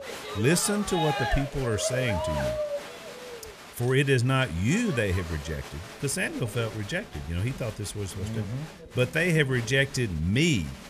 listen to what the people are saying to you, for it is not you they have rejected because Samuel felt rejected. You know, he thought this was supposed mm-hmm. to, but they have rejected me.